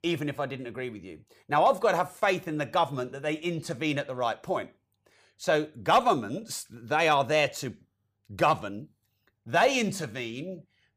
even if i didn't agree with you now i've got to have faith in the government that they intervene at the right point so governments they are there to govern they intervene